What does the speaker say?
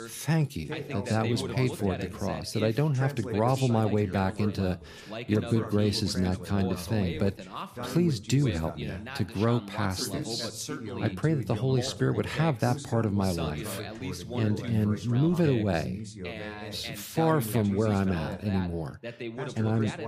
thank you that that was paid for at the cross that i don't have to grovel my way back into your good graces and that kind of thing but please do help me to grow past this i pray that the holy spirit would have that part of my life and and move it away so far from where i'm at anymore and i'm